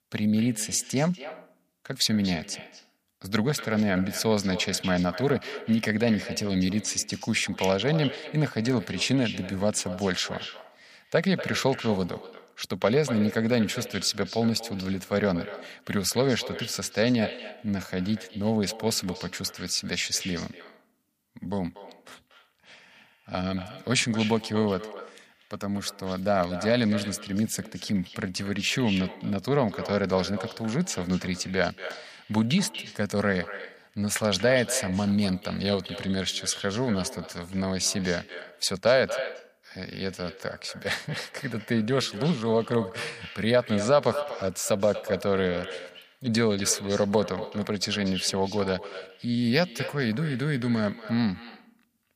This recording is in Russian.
примириться с тем, как все меняется. С другой стороны, амбициозная часть моей натуры никогда не хотела мириться с текущим положением и находила причины добиваться большего. Так я пришел к выводу, что полезно никогда не чувствовать себя полностью удовлетворенным, при условии, что ты в состоянии находить новые способы почувствовать себя счастливым. Бум. Очень глубокий вывод. Потому что, да, в идеале нужно стремиться к таким противоречивым натурам, которые должны как-то ужиться внутри тебя. Буддист, который наслаждается моментом. Я вот, например, сейчас хожу, у нас тут в Новосибе все тает, и это так себе. Когда ты идешь лужу вокруг, приятный запах от собак, которые делали свою работу на протяжении всего года. И я такой иду, иду и думаю, «М-м,